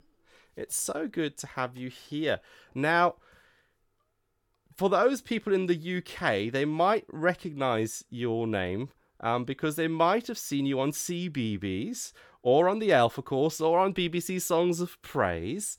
It's so good to have you here. Now, for those people in the UK, they might recognise your name um, because they might have seen you on CBeebies or on the Alpha Course or on BBC Songs of Praise.